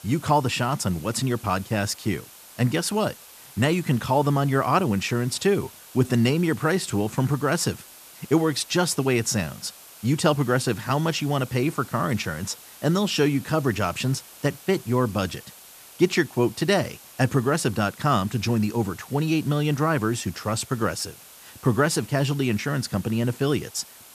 you call the shots on what's in your podcast queue and guess what now you can call them on your auto insurance too with the name your price tool from progressive it works just the way it sounds you tell Progressive how much you want to pay for car insurance, and they'll show you coverage options that fit your budget. Get your quote today at progressive.com to join the over 28 million drivers who trust Progressive. Progressive Casualty Insurance Company and Affiliates.